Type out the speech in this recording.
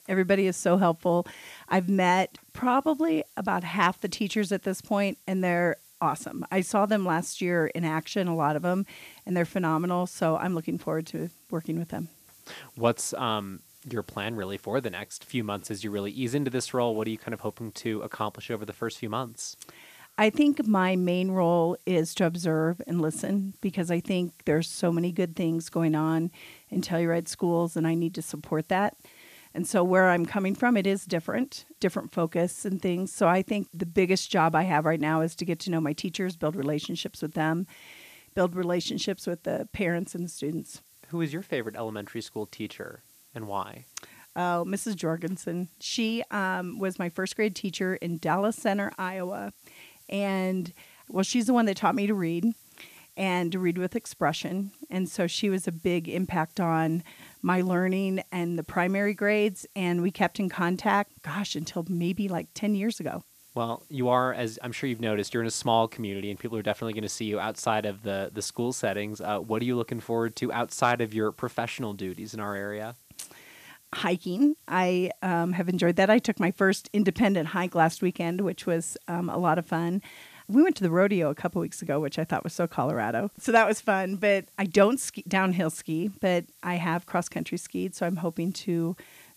everybody is so helpful i've met probably about half the teachers at this point and they're Awesome! I saw them last year in action. A lot of them, and they're phenomenal. So I'm looking forward to working with them. What's um, your plan really for the next few months? As you really ease into this role, what are you kind of hoping to accomplish over the first few months? I think my main role is to observe and listen because I think there's so many good things going on in Telluride schools, and I need to support that. And so, where I'm coming from, it is different, different focus and things. So, I think the biggest job I have right now is to get to know my teachers, build relationships with them, build relationships with the parents and the students. Who is your favorite elementary school teacher and why? Oh, Mrs. Jorgensen. She um, was my first grade teacher in Dallas Center, Iowa. And, well, she's the one that taught me to read. And read with expression. And so she was a big impact on my learning and the primary grades. And we kept in contact, gosh, until maybe like 10 years ago. Well, you are, as I'm sure you've noticed, you're in a small community and people are definitely gonna see you outside of the, the school settings. Uh, what are you looking forward to outside of your professional duties in our area? Hiking. I um, have enjoyed that. I took my first independent hike last weekend, which was um, a lot of fun. We went to the rodeo a couple weeks ago, which I thought was so Colorado. So that was fun. But I don't ski downhill ski, but I have cross country skied, so I'm hoping to